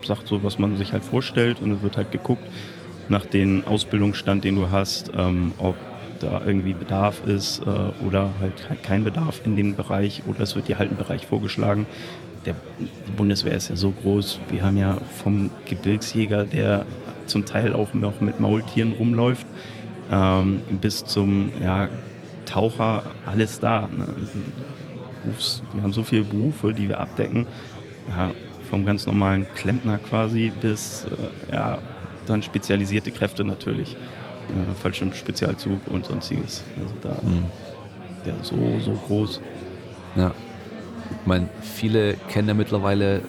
sagt so, was man sich halt vorstellt und es wird halt geguckt nach dem Ausbildungsstand, den du hast, ähm, ob da irgendwie Bedarf ist äh, oder halt kein Bedarf in dem Bereich oder es wird dir halt ein Bereich vorgeschlagen. Der, die Bundeswehr ist ja so groß, wir haben ja vom Gebirgsjäger, der zum Teil auch noch mit Maultieren rumläuft, ähm, bis zum ja, Taucher alles da. Ne? Also, Berufs, wir haben so viele Berufe, die wir abdecken. Ja, vom ganz normalen Klempner quasi bis äh, ja, dann spezialisierte Kräfte natürlich. Falsch äh, Spezialzug und sonstiges. Also da mhm. ist ja so, so groß. Ja. Ich meine, viele kennen ja mittlerweile